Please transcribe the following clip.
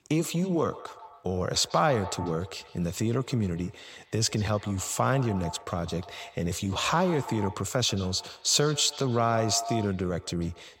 if you work or aspire to work in the theater community, this can help you find your next project. And if you hire theater professionals, search the Rise Theater directory